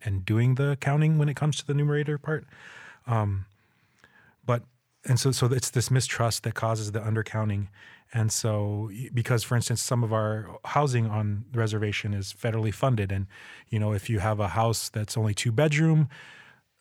and doing the counting when it comes to the numerator part. Um, but and so so it's this mistrust that causes the undercounting and so because for instance some of our housing on the reservation is federally funded and you know if you have a house that's only two bedroom